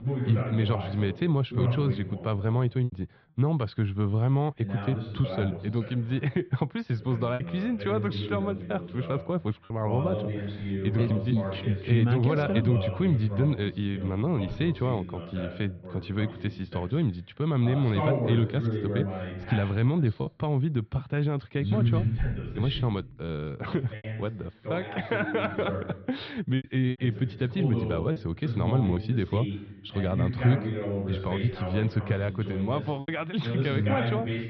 Il... Mais genre, je lui dis, mais tu sais, moi, je fais autre chose, j'écoute pas vraiment et tout. Il me dit, non, parce que je veux vraiment écouter tout seul. Et donc, il me dit, en plus, il se pose dans la cuisine, tu vois. Donc, je suis en mode, faire, tu veux que je fasse quoi Il Faut que je prépare le robot, tu vois. Et donc, et il me dit, tu, tu et donc, un casque, voilà. Et donc, du coup, il me dit, Donne... Et maintenant, il sait, tu vois, quand il fait, quand il veut écouter ses histoires audio, il me dit, tu peux m'amener mon iPad et le casque, s'il te plaît Parce qu'il a vraiment, des fois, pas envie de partager un truc avec mmh. moi, tu vois. Et moi, je suis en mode, euh, what the fuck? Mais, et, et petit à petit, je me dis, bah ouais, c'est ok, c'est normal. Moi aussi, des fois, je regarde un truc et je n'ai pas envie qu'il vienne se caler à côté de moi pour regarder le truc avec mmh. moi, tu vois.